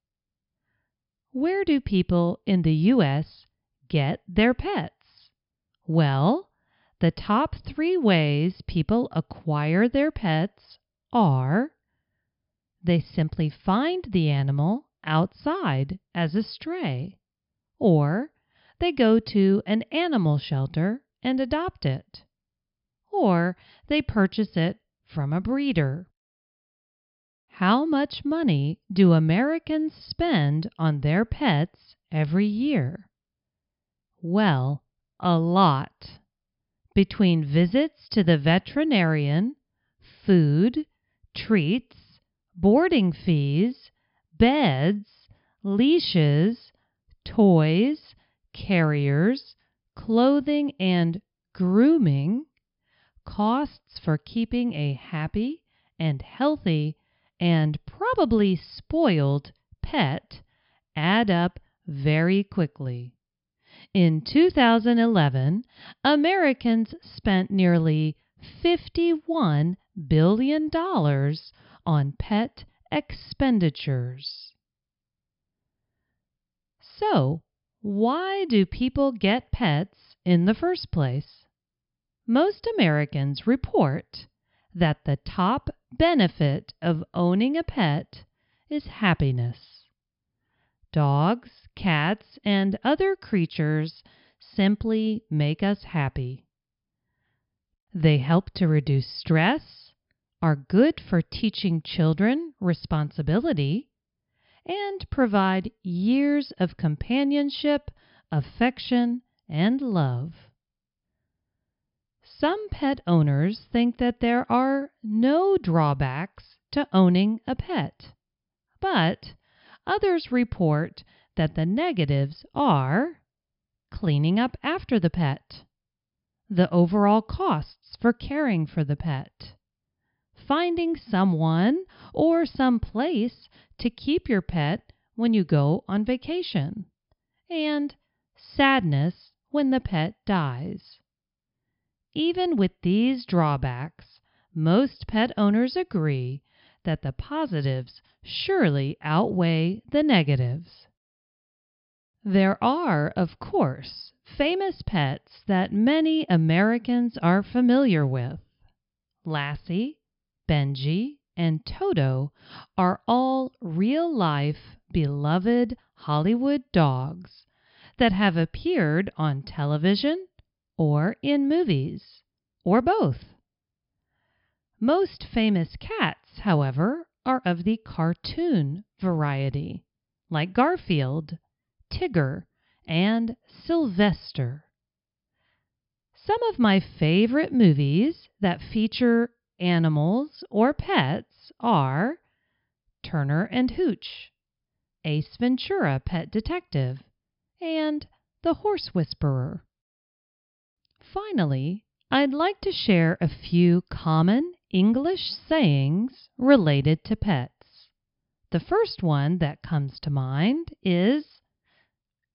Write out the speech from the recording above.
Where do people in the U.S. get their pets? Well, the top three ways people acquire their pets are they simply find the animal outside as a stray, or they go to an animal shelter and adopt it. Or they purchase it from a breeder. How much money do Americans spend on their pets every year? Well, a lot. Between visits to the veterinarian, food, treats, boarding fees, beds, leashes, toys, Carriers, clothing, and grooming, costs for keeping a happy and healthy and probably spoiled pet add up very quickly. In 2011, Americans spent nearly $51 billion on pet expenditures. So, why do people get pets in the first place? Most Americans report that the top benefit of owning a pet is happiness. Dogs, cats, and other creatures simply make us happy. They help to reduce stress, are good for teaching children responsibility, and provide years of companionship, affection, and love. Some pet owners think that there are no drawbacks to owning a pet, but others report that the negatives are cleaning up after the pet, the overall costs for caring for the pet, finding someone or some place. To keep your pet when you go on vacation, and sadness when the pet dies. Even with these drawbacks, most pet owners agree that the positives surely outweigh the negatives. There are, of course, famous pets that many Americans are familiar with Lassie, Benji. And Toto are all real life beloved Hollywood dogs that have appeared on television or in movies or both. Most famous cats, however, are of the cartoon variety like Garfield, Tigger, and Sylvester. Some of my favorite movies that feature Animals or pets are Turner and Hooch, Ace Ventura Pet Detective, and the Horse Whisperer. Finally, I'd like to share a few common English sayings related to pets. The first one that comes to mind is